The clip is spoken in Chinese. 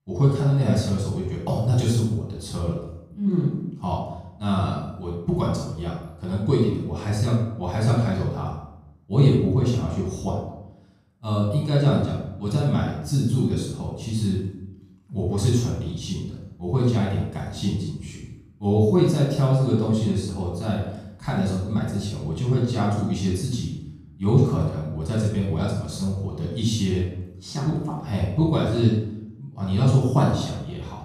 我会看到那台车的时候，我就觉得哦，那就是我的车了。嗯，好、哦，那我不管怎么样，可能贵一点的，我还是要我还是要开走它，我也不会想要去换。呃，应该这样讲，我在买自助的时候，其实我不是纯理性的，我会加一点感性进去。我会在挑这个东西的时候，在看的时候，在买之前，我就会加注一些自己有可能我在这边我要怎么生活的一些想法。嘿，不管是。啊，你要说幻想也好